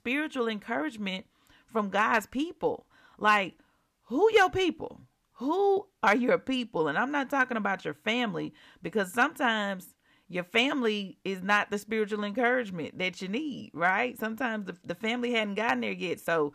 encouragement from God's people like who your people who are your people and I'm not talking about your family because sometimes your family is not the spiritual encouragement that you need right sometimes the, the family hadn't gotten there yet so